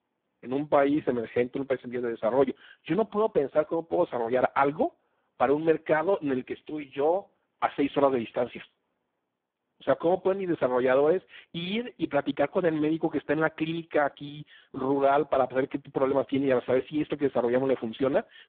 En un país emergente, en un país en vías de desarrollo. Yo no puedo pensar cómo puedo desarrollar algo para un mercado en el que estoy yo a seis horas de distancia. O sea, ¿cómo pueden mis desarrolladores ir y platicar con el médico que está en la clínica aquí rural para saber qué problemas tiene y a saber si esto que desarrollamos le funciona